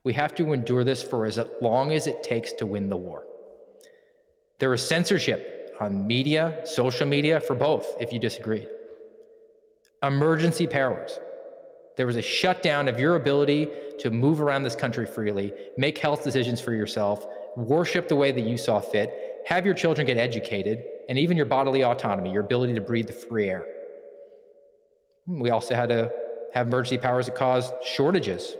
we have to endure this for as long as it takes to win the war. there is censorship on media, social media for both if you disagreed. emergency powers. There was a shutdown of your ability to move around this country freely, make health decisions for yourself, worship the way that you saw fit, have your children get educated, and even your bodily autonomy, your ability to breathe the free air. We also had to have emergency powers that caused shortages